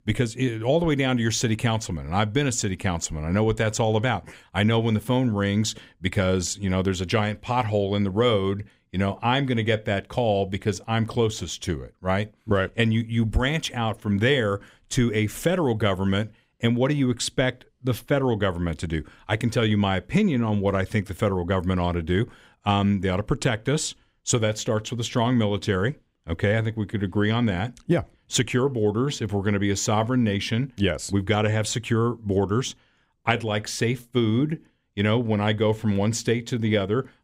because it, all the way down to your city councilman and i've been a city councilman i know what that's all about i know when the phone rings because you know there's a giant pothole in the road you know i'm going to get that call because i'm closest to it right right and you, you branch out from there to a federal government and what do you expect the federal government to do i can tell you my opinion on what i think the federal government ought to do um, they ought to protect us so that starts with a strong military okay i think we could agree on that yeah secure borders if we're going to be a sovereign nation yes we've got to have secure borders i'd like safe food you know, when I go from one state to the other,